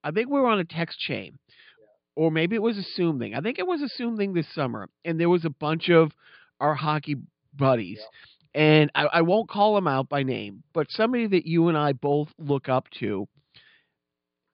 i think we we're on a text chain or maybe it was a zoom thing i think it was a zoom thing this summer and there was a bunch of our hockey buddies and I, I won't call them out by name but somebody that you and i both look up to